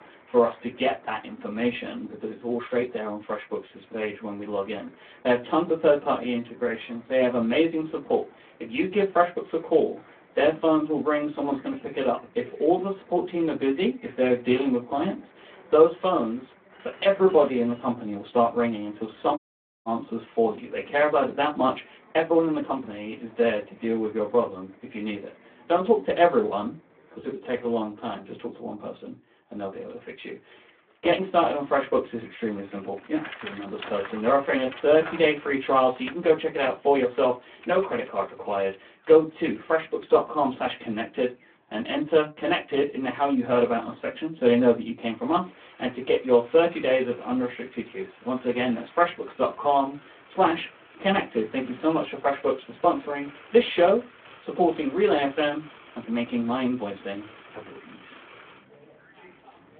for us to get that information because it's all straight there on FreshBooks' page when we log in. They have tons of third party integrations. They have amazing support. If you give FreshBooks a call, their phones will ring, someone's going to pick it up. If all the support team are busy, if they're dealing with clients, those phones but everybody in the company will start ringing until somebody answers for you they care about it that much everyone in the company is there to deal with your problem if you need it don't talk to everyone because it would take a long time just talk to one person and they'll be able to fix you getting started on freshbooks is extremely simple you don't have to be a numbers person they're offering a 30-day free trial so you can go check it out for yourself no credit card required go to freshbooks.com slash connected and enter connected in the how you heard about us section so they know that you came from us and to get your 30 days of unrestricted use once again that's freshbooks.com/connected thank you so much for freshbooks for sponsoring this show supporting relay fm and for making my invoicing a breeze